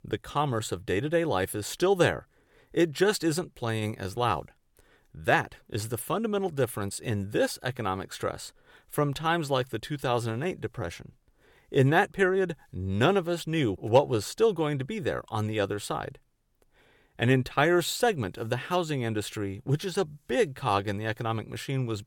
the commerce of day-to-day life is still there it just isn't playing as loud that is the fundamental difference in this economic stress from times like the 2008 depression in that period none of us knew what was still going to be there on the other side an entire segment of the housing industry which is a big cog in the economic machine was